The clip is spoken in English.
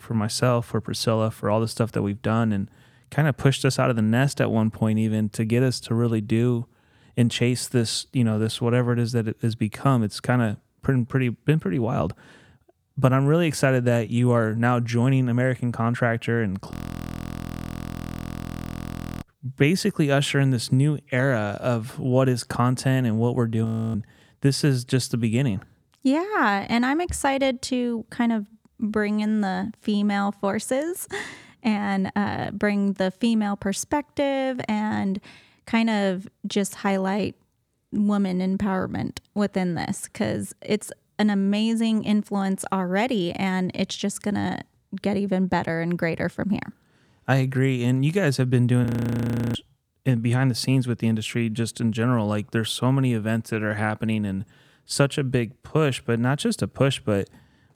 for myself, for Priscilla, for all the stuff that we've done, and kind of pushed us out of the nest at one point even to get us to really do and chase this, you know, this whatever it is that it has become. It's kind of pretty, pretty been pretty wild. But I'm really excited that you are now joining American Contractor, and Clint's Basically, usher in this new era of what is content and what we're doing, and this is just the beginning. Yeah, and I'm excited to kind of bring in the female forces and uh, bring the female perspective and kind of just highlight woman empowerment within this because it's an amazing influence already, and it's just gonna get even better and greater from here. I agree and you guys have been doing in behind the scenes with the industry just in general like there's so many events that are happening and such a big push but not just a push but